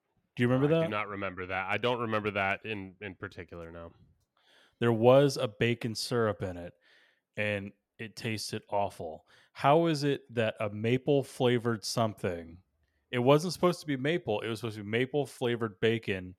Do you remember uh, I that? i Do not remember that. I don't remember that in in particular. No, there was a bacon syrup in it, and. It tasted awful. How is it that a maple flavored something? It wasn't supposed to be maple. It was supposed to be maple flavored bacon